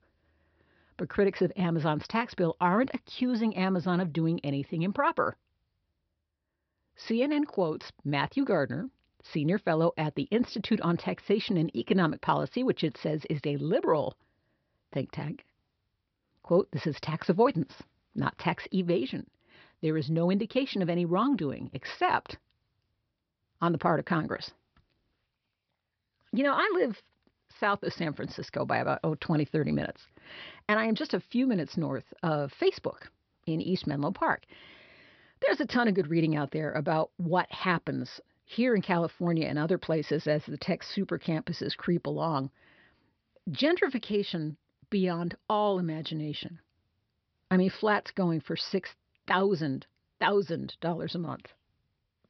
but critics of Amazon's tax bill aren't accusing Amazon of doing anything improper. CNN quotes Matthew Gardner, senior fellow at the Institute on Taxation and Economic Policy, which it says is a liberal think tank. "Quote: This is tax avoidance, not tax evasion. There is no indication of any wrongdoing, except on the part of Congress." You know, I live south of San Francisco by about oh, 20, 30 minutes, and I am just a few minutes north of Facebook in East Menlo Park. There's a ton of good reading out there about what happens here in California and other places as the tech super campuses creep along. Gentrification beyond all imagination. I mean, flats going for $6,000 a month,